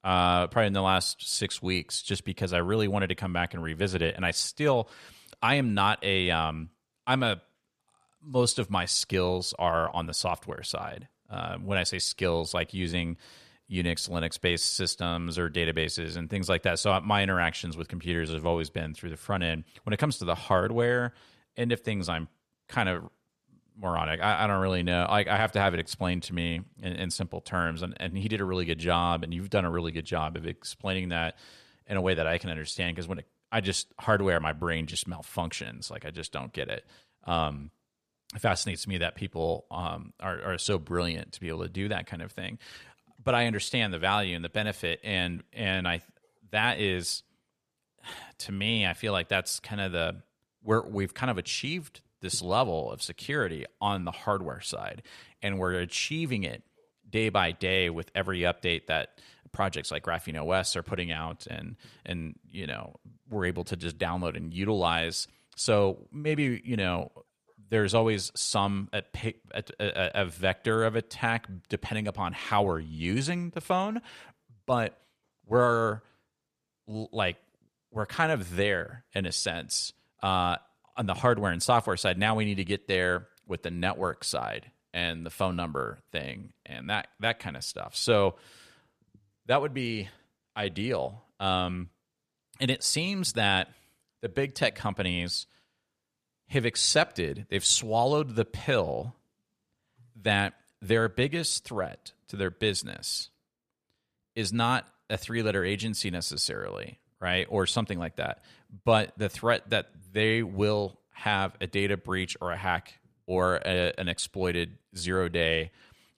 uh, probably in the last six weeks, just because I really wanted to come back and revisit it. And I still, I am not a, um, I'm a, most of my skills are on the software side. Uh, when I say skills, like using Unix, Linux based systems or databases and things like that. So my interactions with computers have always been through the front end when it comes to the hardware and of things I'm kind of moronic I, I don't really know I, I have to have it explained to me in, in simple terms and, and he did a really good job and you've done a really good job of explaining that in a way that i can understand because when it, i just hardware my brain just malfunctions like i just don't get it um, it fascinates me that people um, are, are so brilliant to be able to do that kind of thing but i understand the value and the benefit and and i that is to me i feel like that's kind of the where we've kind of achieved this level of security on the hardware side and we're achieving it day by day with every update that projects like graphene OS are putting out and, and you know, we're able to just download and utilize. So maybe, you know, there's always some at, at, a, a vector of attack depending upon how we're using the phone, but we're like, we're kind of there in a sense, uh, on the hardware and software side, now we need to get there with the network side and the phone number thing and that that kind of stuff. So that would be ideal. Um, and it seems that the big tech companies have accepted; they've swallowed the pill that their biggest threat to their business is not a three letter agency necessarily. Right, or something like that but the threat that they will have a data breach or a hack or a, an exploited zero-day